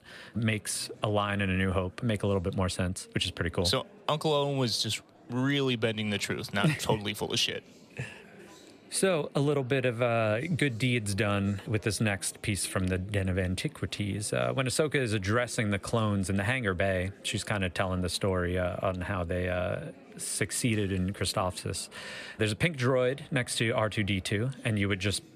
makes a line in A New Hope make a little bit more sense, which is pretty cool. So Uncle Owen was just really bending the truth, not totally full of shit. So, a little bit of uh, good deeds done with this next piece from the Den of Antiquities. Uh, when Ahsoka is addressing the clones in the hangar bay, she's kind of telling the story uh, on how they. Uh, succeeded in christophsis. There's a pink droid next to R2D2 and you would just